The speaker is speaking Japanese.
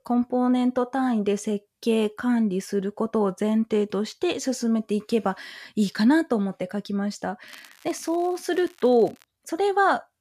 コンポーネント単位で設計、管理することを前提として進めていけばいいかなと思って書きました。で、そうすると、それは